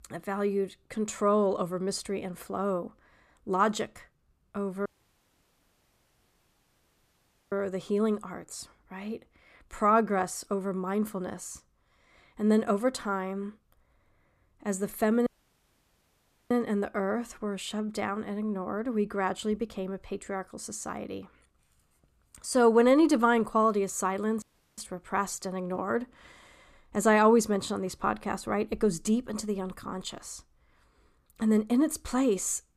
that valued control over mystery and flow, logic over the healing arts, right? Progress over mindfulness. And then over time, as the feminine and the earth were shoved down and ignored, we gradually became a patriarchal society. So when any divine quality is silenced, repressed and ignored, as I always mention on these podcasts, right? It goes deep into the unconscious. And then in its place,